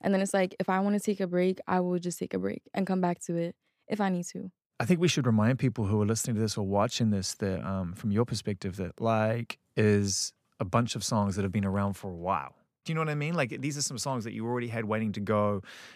and then it's like if I want to take a break, I will just take a break and come back to it if I need to. I think we should remind people who are listening to this or watching this that, um, from your perspective, that like is a bunch of songs that have been around for a while. Do you know what I mean? Like these are some songs that you already had waiting to go,